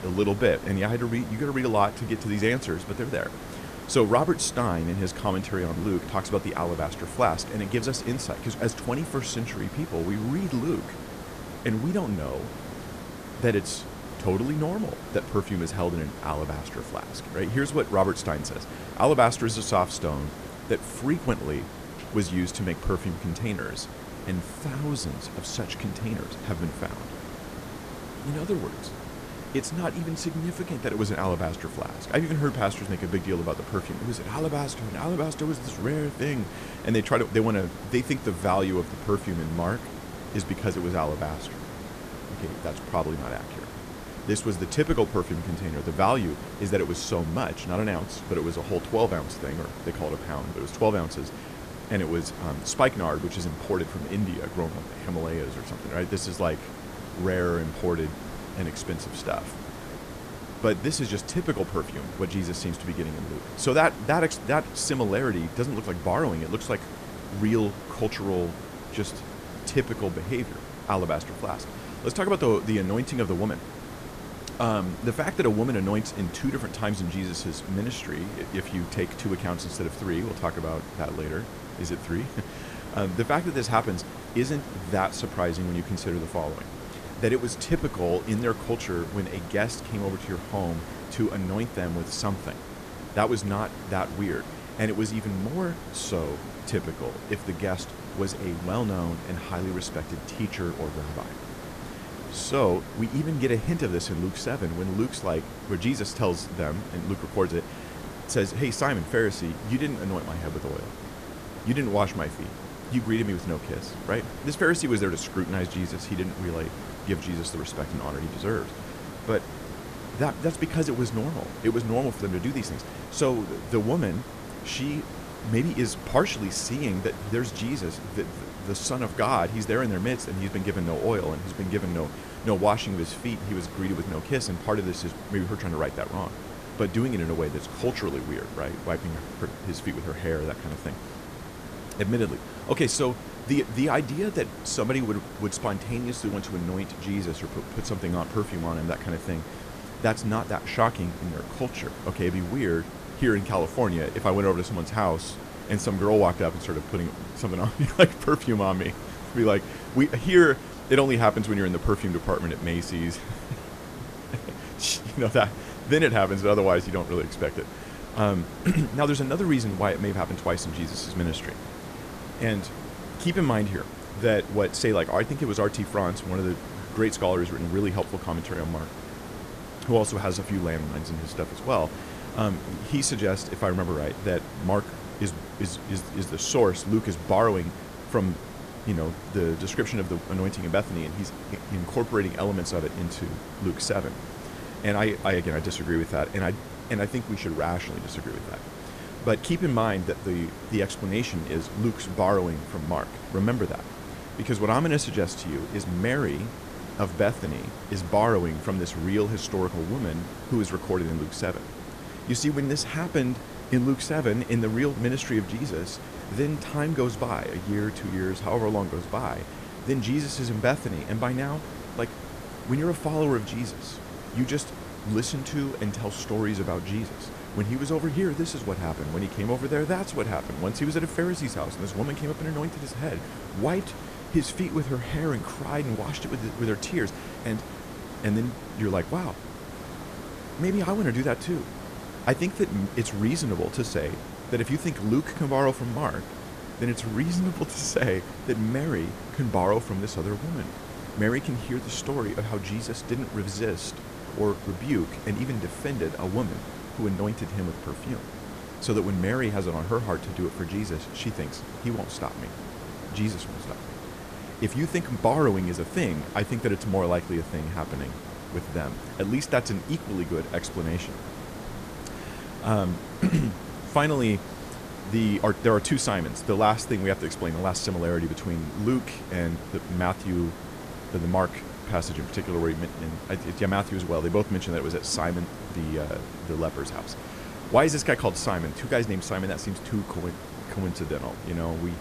a little bit and yeah, i had to read you got to read a lot to get to these answers but they're there so robert stein in his commentary on luke talks about the alabaster flask and it gives us insight because as 21st century people we read luke and we don't know that it's totally normal that perfume is held in an alabaster flask right here's what robert stein says alabaster is a soft stone that frequently was used to make perfume containers And thousands of such containers have been found. In other words, it's not even significant that it was an alabaster flask. I've even heard pastors make a big deal about the perfume. It was an alabaster, and alabaster was this rare thing. And they try to they wanna they think the value of the perfume in Mark is because it was alabaster. Okay, that's probably not accurate. This was the typical perfume container. The value is that it was so much, not an ounce, but it was a whole 12-ounce thing, or they call it a pound, but it was 12 ounces and it was um, spikenard which is imported from india grown like the himalayas or something right this is like rare imported and expensive stuff but this is just typical perfume what jesus seems to be getting in luke so that that that similarity doesn't look like borrowing it looks like real cultural just typical behavior alabaster flask let's talk about the the anointing of the woman um the fact that a woman anoints in two different times in jesus' ministry if you take two accounts instead of three we'll talk about that later is it three uh, the fact that this happens isn't that surprising when you consider the following that it was typical in their culture when a guest came over to your home to anoint them with something that was not that weird and it was even more so typical if the guest was a well-known and highly respected teacher or rabbi so we even get a hint of this in luke 7 when luke's like where jesus tells them and luke records it says hey simon pharisee you didn't anoint my head with oil you didn't wash my feet you greeted me with no kiss right this pharisee was there to scrutinize jesus he didn't really give jesus the respect and honor he deserves but that, that's because it was normal it was normal for them to do these things so th- the woman she maybe is partially seeing that there's jesus the, the the son of god he's there in their midst and he's been given no oil and he's been given no no washing of his feet and he was greeted with no kiss and part of this is maybe her trying to write that wrong but doing it in a way that's culturally weird right wiping her, her his feet with her hair that kind of thing admittedly okay so the the idea that somebody would would spontaneously want to anoint jesus or put put something on perfume on him that kind of thing that's not that shocking in their culture okay it'd be weird here in california if i went over to someone's house and some girl walked up and started putting something on me, like perfume on me I'd be like we here it only happens when you're in the perfume department at macy's you know that then it happens but otherwise you don't really expect it um, now there's another reason why it may have happened twice in Jesus's ministry and keep in mind here that what say like i think it was rt france one of the great scholars written really helpful commentary on mark who also has a few landmines in his stuff as well. Um, he suggests, if I remember right, that Mark is, is is is the source. Luke is borrowing from you know the description of the anointing in Bethany, and he's incorporating elements of it into Luke seven. And I, I, again, I disagree with that, and I and I think we should rationally disagree with that. But keep in mind that the the explanation is Luke's borrowing from Mark. Remember that, because what I'm going to suggest to you is Mary. Of Bethany is borrowing from this real historical woman who is recorded in Luke 7. You see, when this happened in Luke 7 in the real ministry of Jesus, then time goes by a year, two years, however long goes by then Jesus is in Bethany. And by now, like when you're a follower of Jesus, you just listen to and tell stories about Jesus. When he was over here, this is what happened. When he came over there, that's what happened. Once he was at a Pharisee's house and this woman came up and anointed his head, wiped his feet with her hair and cried and washed it with with her tears. And and then you're like, "Wow. Maybe I want to do that too." I think that it's reasonable to say that if you think Luke can borrow from Mark, then it's reasonable to say that Mary can borrow from this other woman. Mary can hear the story of how Jesus didn't resist or rebuke and even defended a woman who anointed him with perfume, so that when Mary has it on her heart to do it for Jesus, she thinks he won't stop me. Right? Jesus won't stop me. If you think borrowing is a thing, I think that it's more likely a thing happening with them. At least that's an equally good explanation. Um, finally, the are, there are two Simons. The last thing we have to explain. The last similarity between Luke and the Matthew, the Mark passage in particular where he meant in, yeah Matthew as well they both mentioned that it was at Simon the uh the leper's house why is this guy called Simon two guys named Simon that seems too co- coincidental you know we